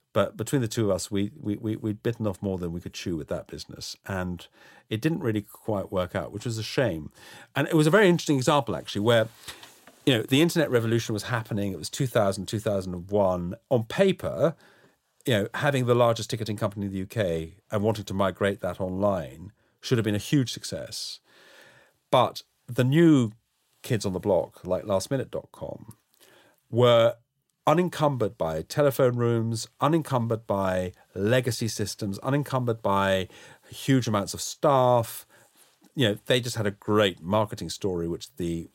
but between the two of us, we we we bitten off more than we could chew with that business, and it didn't really quite work out, which was a shame. And it was a very interesting example, actually, where you know the internet revolution was happening it was 2000 2001 on paper you know having the largest ticketing company in the uk and wanting to migrate that online should have been a huge success but the new kids on the block like lastminute.com were unencumbered by telephone rooms unencumbered by legacy systems unencumbered by huge amounts of staff you know, they just had a great marketing story, which the